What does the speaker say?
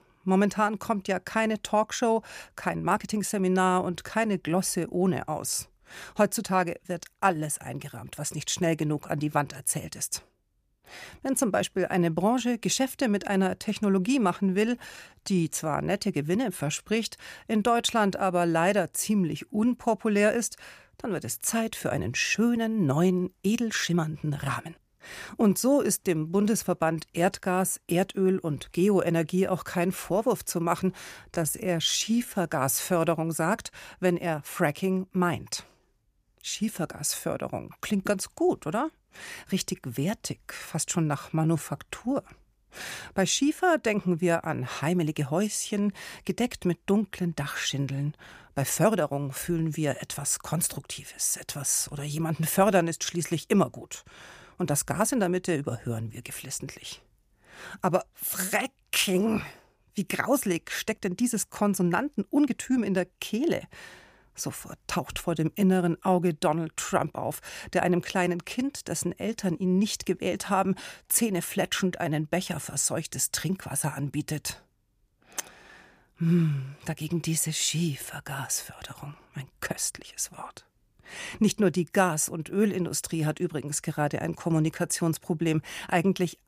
Momentan kommt ja keine Talkshow, kein Marketingseminar und keine Glosse ohne aus. Heutzutage wird alles eingerahmt, was nicht schnell genug an die Wand erzählt ist. Wenn zum Beispiel eine Branche Geschäfte mit einer Technologie machen will, die zwar nette Gewinne verspricht, in Deutschland aber leider ziemlich unpopulär ist, dann wird es Zeit für einen schönen, neuen, edelschimmernden Rahmen. Und so ist dem Bundesverband Erdgas, Erdöl und Geoenergie auch kein Vorwurf zu machen, dass er Schiefergasförderung sagt, wenn er Fracking meint. Schiefergasförderung klingt ganz gut, oder? Richtig wertig, fast schon nach Manufaktur. Bei Schiefer denken wir an heimelige Häuschen, gedeckt mit dunklen Dachschindeln. Bei Förderung fühlen wir etwas Konstruktives. Etwas oder jemanden fördern ist schließlich immer gut. Und das Gas in der Mitte überhören wir geflissentlich. Aber Frecking! Wie grauselig steckt denn dieses konsonanten Ungetüm in der Kehle? Sofort taucht vor dem inneren Auge Donald Trump auf, der einem kleinen Kind, dessen Eltern ihn nicht gewählt haben, Zähne einen Becher verseuchtes Trinkwasser anbietet. Hm, dagegen diese Schiefergasförderung, Ein köstliches Wort. Nicht nur die Gas und Ölindustrie hat übrigens gerade ein Kommunikationsproblem eigentlich